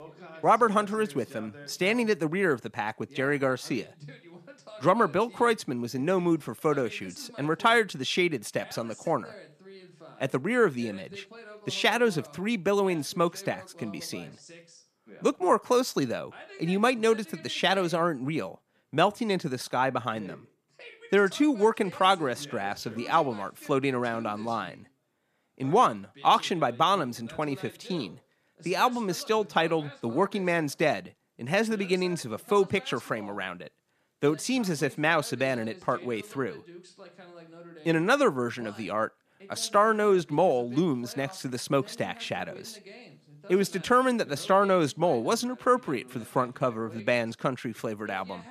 Robert Hunter is with them, standing at the rear of the pack with Jerry Garcia. Drummer Bill Kreutzmann was in no mood for photo shoots and retired to the shaded steps on the corner. At the rear of the image, the shadows of three billowing smokestacks can be seen. Look more closely though, and you might notice that the shadows aren't real, melting into the sky behind them. There are two work in progress drafts of the album art floating around online. In one, auctioned by Bonham's in 2015, the album is still titled The Working Man's Dead and has the beginnings of a faux picture frame around it, though it seems as if Mouse abandoned it partway through. In another version of the art, a star nosed mole looms next to the smokestack shadows. It was determined that the star nosed mole wasn't appropriate for the front cover of the band's country flavored album.